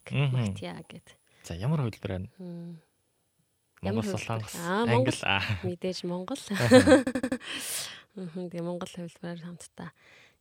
магтъя гэд. За ямар хөдөлбөрөн? Аа. Монгол сулан англи аа. Мэдээж монгол. Аа. Тийм монгол хөдөлгөөр хамтда